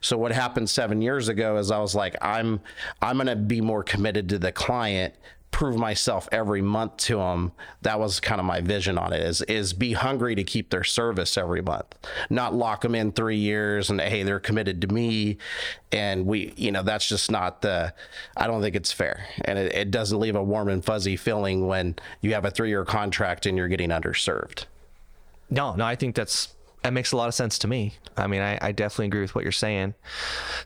So what happened seven years ago is I was like, I'm I'm going to be more committed to the client, prove myself every month to them. That was kind of my vision on it, is is be hungry to keep their service every month. Not lock them in three years and hey, they're committed to me and we you know, that's just not the I don't think it's fair. And it it doesn't leave a warm and fuzzy feeling when you have a three year contract and you're getting underserved. No, no, I think that's that makes a lot of sense to me. I mean, I, I definitely agree with what you're saying.